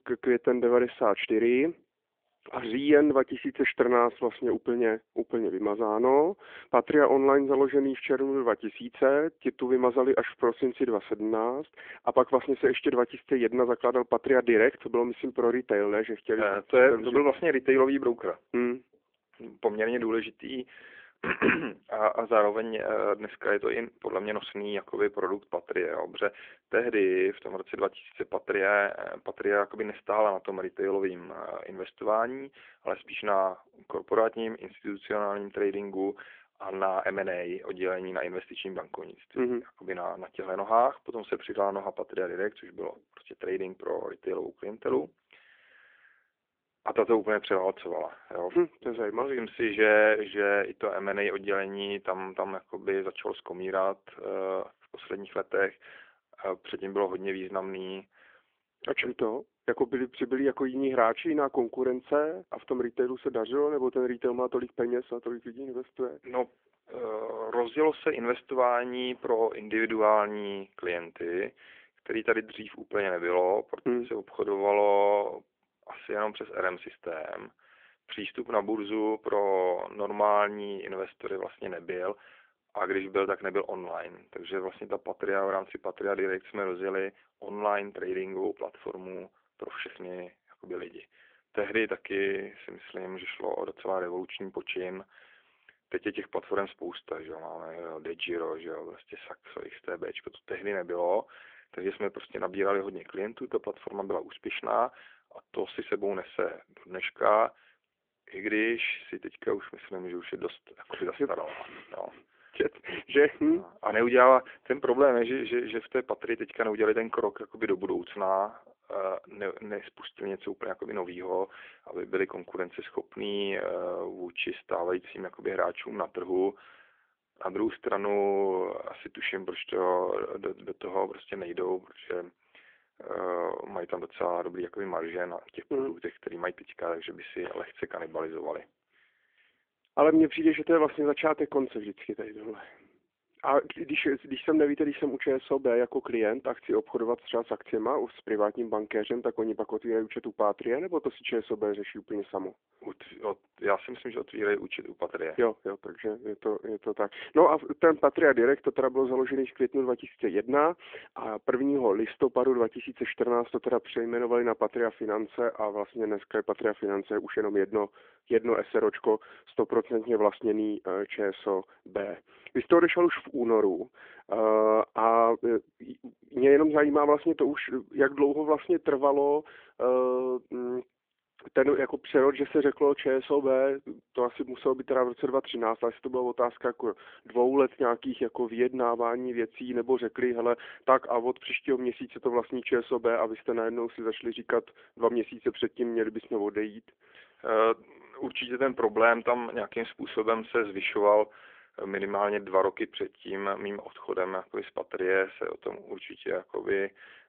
květen 94 a říjen 2014 vlastně úplně, úplně vymazáno. Patria online založený v červnu 2000, ti tu vymazali až v prosinci 2017 a pak vlastně se ještě 2001 zakládal Patria Direct, to bylo myslím pro retail, ne, Že chtěli eh, tít, to, je, to, byl vlastně retailový broker. Hmm. Poměrně důležitý. A, a, zároveň dneska je to i podle mě nosný jakoby produkt Patrie, protože tehdy v tom roce 2000 Patrie, Patrie jakoby nestála na tom retailovém investování, ale spíš na korporátním institucionálním tradingu a na M&A oddělení na investičním bankovnictví. Mm-hmm. Jakoby na, na těchto nohách, potom se přidala noha Patria Direct, což bylo prostě trading pro retailovou klientelu. A ta to úplně převálcovala. Hm, to je zajímavý. Myslím si, že, že i to M&A oddělení tam, tam začalo zkomírat uh, v posledních letech. Uh, předtím bylo hodně významný. A čem to? Jako byli přibyli jako jiní hráči na konkurence a v tom retailu se dařilo? Nebo ten retail má tolik peněz a tolik lidí investuje? No, uh, rozjelo se investování pro individuální klienty, který tady dřív úplně nebylo, protože mm. se obchodovalo asi jenom přes RM systém. Přístup na burzu pro normální investory vlastně nebyl. A když byl, tak nebyl online. Takže vlastně ta Patria v rámci Patria Direct jsme rozjeli online tradingovou platformu pro všechny jakoby, lidi. Tehdy taky si myslím, že šlo o docela revoluční počin. Teď je těch platform spousta, že jo, máme že jo, DeGiro, že jo, prostě Saxo, XTBčko, to tehdy nebylo. Takže jsme prostě nabírali hodně klientů, ta platforma byla úspěšná, a to si sebou nese do dneška, i když si teďka už myslím, že už je dost zastaralá. Yep. Čet, že? Hm. A, a neudělala, ten problém je, že, že, že v té patry teďka neudělali ten krok jakoby, do budoucna, ne, ne spustili něco úplně jakoby novýho, aby byli konkurenceschopní uh, vůči stávajícím jakoby, hráčům na trhu. Na druhou stranu asi tuším, proč to do, do toho prostě nejdou, protože Uh, mají tam docela dobrý jakoby, marže na těch produktech, mm-hmm. které mají teďka, takže by si lehce kanibalizovali. Ale mně přijde, že to je vlastně začátek konce vždycky tady tohle. A když, když jsem nevíte, když jsem u ČSOB jako klient a chci obchodovat třeba s akcima s privátním bankéřem, tak oni pak otvírají účet u Pátria, nebo to si ČSOB řeší úplně samo? Utv, ot, já si myslím, že otvírají účet u Patria. Jo, jo, takže je to, je to tak. No a ten Patria Direct to teda bylo založený v květnu 2001 a 1. listopadu 2014 to teda přejmenovali na Patria Finance a vlastně dneska je Patria Finance už jenom jedno, jedno SRO% stoprocentně vlastněný ČSO B. Vy jste odešel už v únoru a mě jenom zajímá vlastně to už, jak dlouho vlastně trvalo ten jako přerod, že se řeklo ČSOB, to asi muselo být teda v roce 2013, ale asi to byla otázka jako dvou let nějakých jako vyjednávání věcí, nebo řekli, hele, tak a od příštího měsíce to vlastní ČSOB a vy jste najednou si začali říkat dva měsíce předtím, měli bychom odejít. Určitě ten problém tam nějakým způsobem se zvyšoval, minimálně dva roky před tím mým odchodem jakoby z patrie se o tom určitě jakoby